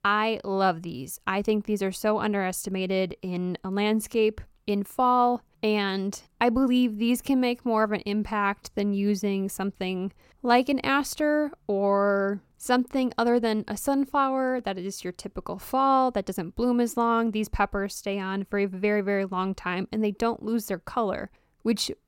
I love these. I think these are so underestimated in a landscape in fall. And I believe these can make more of an impact than using something like an aster or something other than a sunflower that is your typical fall that doesn't bloom as long. These peppers stay on for a very, very long time and they don't lose their color. Which,